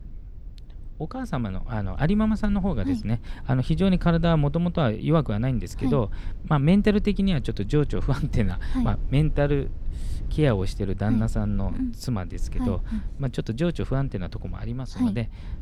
、ー、とお母様の,あの有馬ママさんの方がですね、はい、あの非常に体はもともとは弱くはないんですけど、はいまあ、メンタル的にはちょっと情緒不安定な、はいまあ、メンタルケアをしている旦那さんの妻ですけど、はいうんまあ、ちょっと情緒不安定なところもありますので、はい